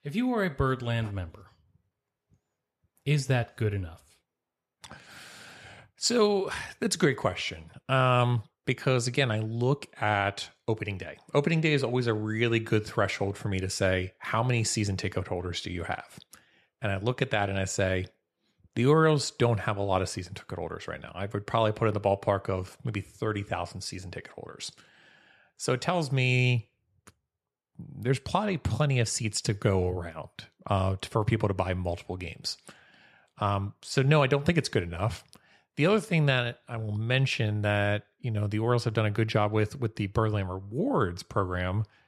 If you are a Birdland member, is that good enough? So that's a great question. Um, because again, I look at opening day. Opening day is always a really good threshold for me to say, how many season ticket holders do you have? And I look at that and I say, the orioles don't have a lot of season ticket holders right now i would probably put in the ballpark of maybe 30,000 season ticket holders. so it tells me there's probably plenty of seats to go around uh, for people to buy multiple games. Um, so no, i don't think it's good enough. the other thing that i will mention that, you know, the orioles have done a good job with, with the birdland rewards program,